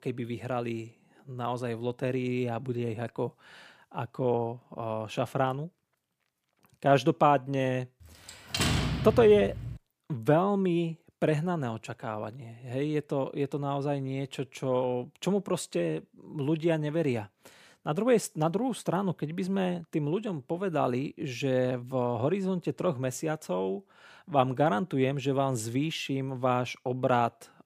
keby vyhrali naozaj v lotérii a bude ich ako, ako šafránu. Každopádne, toto je veľmi prehnané očakávanie. Hej, je to, je, to, naozaj niečo, čo, čomu proste ľudia neveria. Na, druhej, na, druhú stranu, keď by sme tým ľuďom povedali, že v horizonte troch mesiacov vám garantujem, že vám zvýšim váš obrat